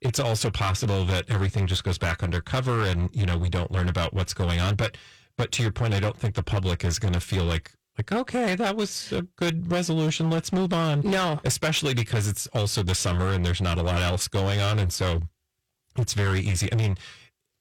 it's also possible that everything just goes back undercover and, you know, we don't learn about what's going on. But, but to your point, I don't think the public is going to feel like, like, okay, that was a good resolution. Let's move on. No. Especially because it's also the summer and there's not a lot else going on. And so it's very easy. I mean,